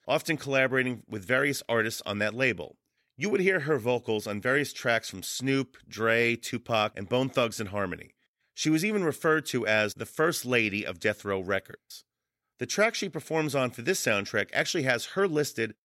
often collaborating with various artists on that label. You would hear her vocals on various tracks from Snoop, Dre, Tupac, and Bone Thugs in Harmony. She was even referred to as the first lady of Death Row Records. The track she performs on for this soundtrack actually has her listed